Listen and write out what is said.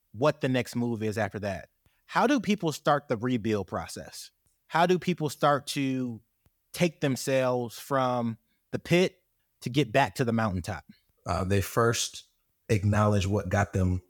what the next move is after that, how do people start the rebuild process? How do people start to take themselves from the pit to get back to the mountaintop? Uh, they first acknowledge what got them